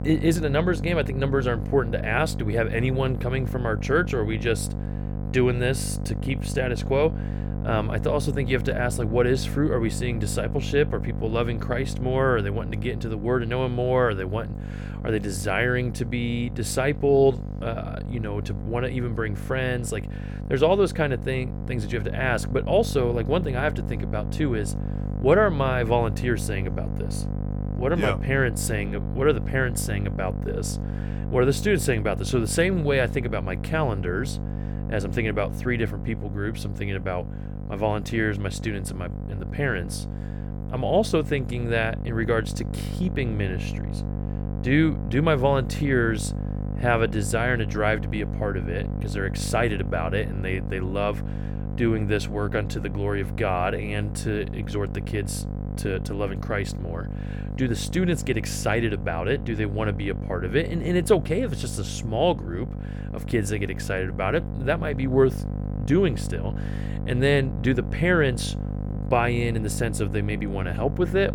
it is it a numbers game i think numbers are important to ask do we have anyone coming from our church or are we just doing this to keep status quo um, i also think you have to ask like what is fruit are we seeing discipleship are people loving christ more are they wanting to get into the word and know him more are they wanting are they desiring to be discipled uh, you know to want to even bring friends like there's all those kind of thing things that you have to ask but also like one thing I have to think about too is what are my volunteers saying about this? what are yeah. my parents saying what are the parents saying about this? What are the students saying about this So the same way I think about my calendars as I'm thinking about three different people groups I'm thinking about my volunteers, my students and my and the parents I'm also thinking that in regards to keeping ministries do do my volunteers, have a desire and a drive to be a part of it because they're excited about it and they, they love doing this work unto the glory of God and to exhort the kids to, to love in Christ more. Do the students get excited about it? Do they want to be a part of it? And, and it's okay if it's just a small group of kids that get excited about it. That might be worth doing still. And then do the parents buy in in the sense of they maybe want to help with it